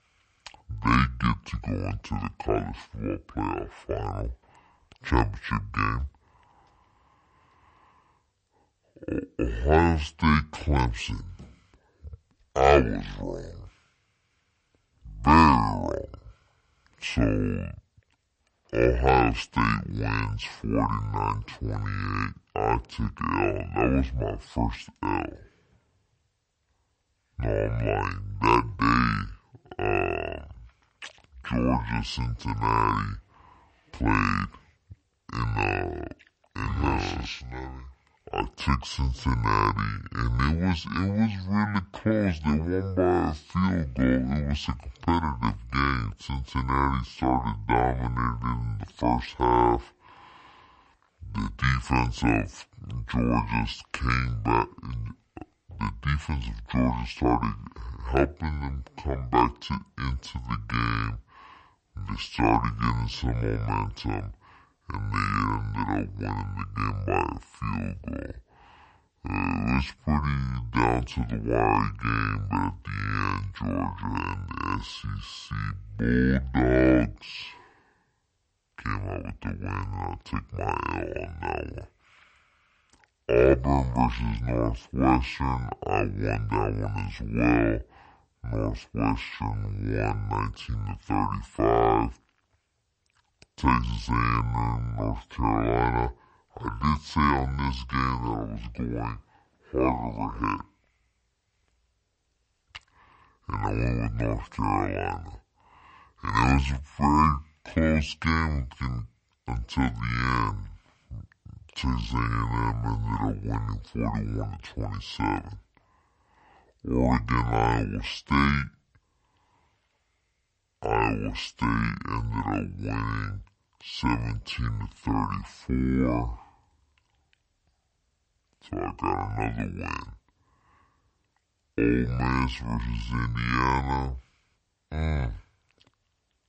They get to go into the college football playoff final championship game. O- Ohio State Clemson. I was wrong, very wrong. So Ohio State wins 49-28. I took L. That was my first L. No, I'm lying. That day, um, Georgia Cincinnati played. In uh, in yeah, a, Cincinnati. I took Cincinnati, and it was it was really close. They won by a field goal. It was a competitive game. Cincinnati started dominating in the first half. The defense of Georgia came back. The defense of Georgia started helping them come back to into the game. And they started getting some momentum, and they ended up winning the game by a field goal. It was pretty down to the wire game, but at the end, Georgia and the SEC Bulldogs came out with the win, and I took my L on that one. Auburn versus Northwestern, I won that one as well. Northwestern won nineteen to thirty-five. Texas A&M, North Carolina, I did say on this game that I was going hard overhead. and I went with North Carolina, and it was a very close game until the end. Texas A&M ended up winning forty-one to twenty-seven. Oregon, Iowa State, Iowa State ended up winning seventeen to thirty-four. So I got another win. Ole Miss versus Indiana. Mm.